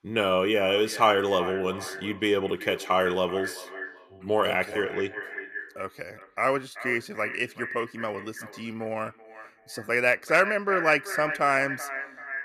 No. Yeah, it was higher level ones. You'd be able to catch higher levels more okay. accurately. Okay, I was just curious if, like, if your Pokemon would listen to you more and stuff like that. Because I remember, like, sometimes